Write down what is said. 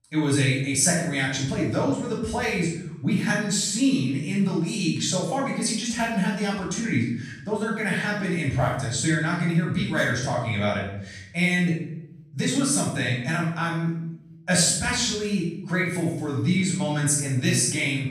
it was a, a second reaction play those were the plays we hadn't seen in the league so far because he just hadn't had the opportunities those aren't going to happen in practice so you're not going to hear beat writers talking about it and this was something and i'm i'm especially grateful for these moments in this game